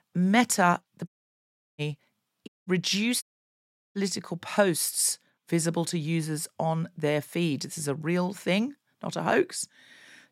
Meta, the company, reducing political posts visible to users on their feed. This is a real thing, not a hoax.